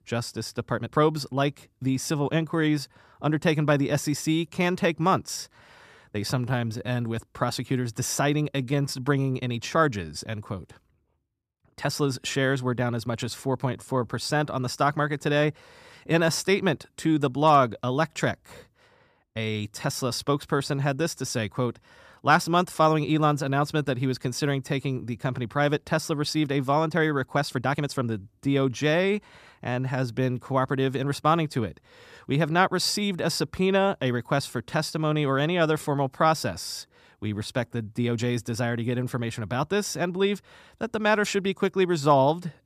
Justice Department probes, like the civil inquiries undertaken by the SEC, can take months. They sometimes end with prosecutors deciding against bringing any charges. End quote. Tesla's shares were down as much as 4.4 percent on the stock market today. In a statement to the blog Electric, a Tesla spokesperson had this to say: "Quote, last month, following Elon's announcement that he was considering taking the company private, Tesla received a voluntary request for documents from the DOJ." And has been cooperative in responding to it. We have not received a subpoena, a request for testimony, or any other formal process. We respect the DOJ's desire to get information about this and believe that the matter should be quickly resolved